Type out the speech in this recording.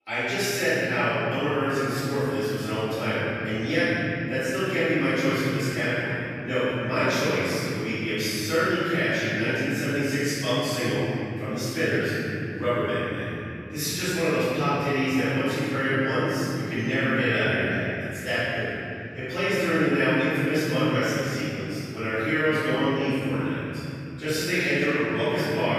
I just said how Elmer Bernstein's score for this was an all-timer, and yet that still can't be my choice for this category. Nope. My choice would be the absurdly catchy 1976 funk single from The Spinners, Rubber Band Man. This is just one of those pop ditties that once you've heard it once, you can never get it out of your head. It's that good. It plays during the now infamous mud wrestling sequence when our heroes go on leave for a night. Just as they enter a raucous